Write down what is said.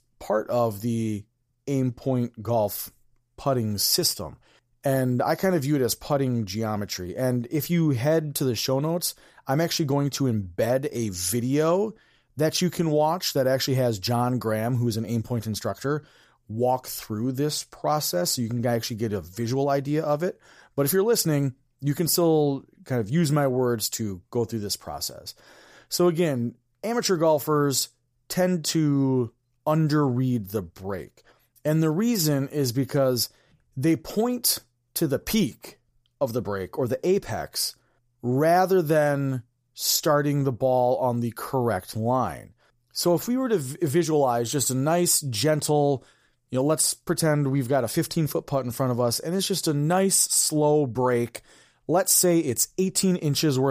part of the Aimpoint golf putting system. And I kind of view it as putting geometry. And if you head to the show notes, I'm actually going to embed a video that you can watch that actually has John Graham, who is an aimpoint instructor, walk through this process so you can actually get a visual idea of it. But if you're listening, you can still kind of use my words to go through this process. So again, amateur golfers tend to underread the break. And the reason is because they point to the peak of the break or the apex rather than starting the ball on the correct line. So, if we were to v- visualize just a nice, gentle, you know, let's pretend we've got a 15 foot putt in front of us and it's just a nice, slow break. Let's say it's 18 inches